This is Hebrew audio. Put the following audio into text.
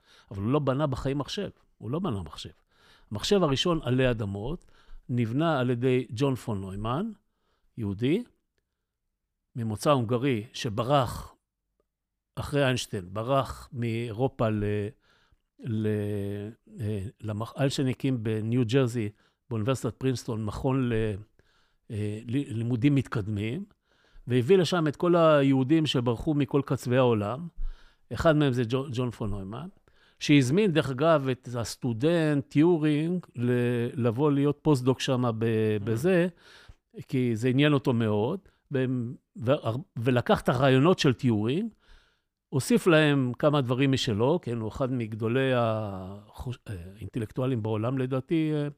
אבל הוא לא בנה בחיים מחשב, הוא לא בנה מחשב. המחשב הראשון עלי אדמות נבנה על ידי ג'ון פון נוימן, יהודי, ממוצא הונגרי, שברח אחרי איינשטיין, ברח מאירופה למחאל שנקים בניו ג'רזי, באוניברסיטת פרינסטון, מכון ללימודים מתקדמים, והביא לשם את כל היהודים שברחו מכל קצווי העולם, אחד מהם זה ג'ון, ג'ון פון הוימן, שהזמין דרך אגב את הסטודנט טיורינג לבוא להיות פוסט-דוק שם בזה, mm-hmm. כי זה עניין אותו מאוד, ולקח את הרעיונות של טיורינג, הוסיף להם כמה דברים משלו, כן, הוא אחד מגדולי האינטלקטואלים בעולם, לדעתי,